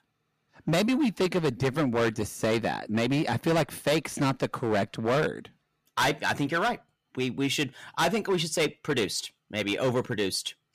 Maybe we think of a different word to say that. maybe I feel like fake's not the correct word i, I think you're right we we should I think we should say produced, maybe overproduced